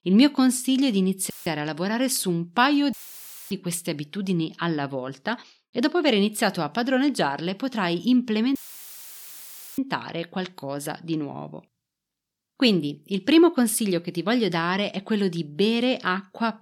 Il mio consiglio è di iniziare a lavorare su un paio di queste abitudini alla volta e dopo aver iniziato a padroneggiarle potrai implementare qualcosa di nuovo. Quindi il primo consiglio che ti voglio dare è quello di bere acqua